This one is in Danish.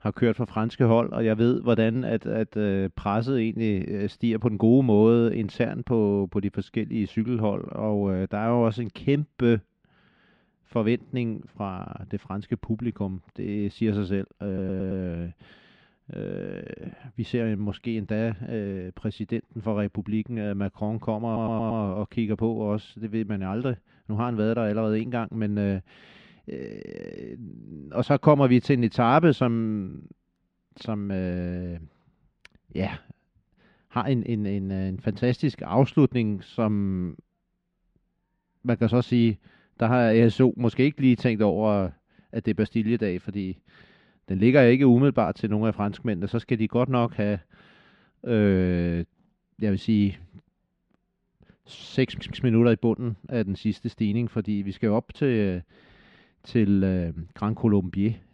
har kørt for franske hold, og jeg ved, hvordan at, at presset egentlig stiger på den gode måde internt på, på de forskellige cykelhold. Og øh, der er jo også en kæmpe forventning fra det franske publikum. Det siger sig selv. Øh, øh, vi ser måske endda øh, præsidenten for republiken Macron kommer og kigger på os. Det ved man aldrig. Nu har han været der allerede engang, men. Øh, øh, og så kommer vi til en etape, som som, øh, ja, har en, en en en fantastisk afslutning, som, man kan så sige, der har ASO måske ikke lige tænkt over, at det er Bastille-dag, fordi den ligger ikke umiddelbart til nogle af franskmændene, så skal de godt nok have, øh, jeg vil sige, seks minutter i bunden af den sidste stigning, fordi vi skal op til til øh, Grand Colombier,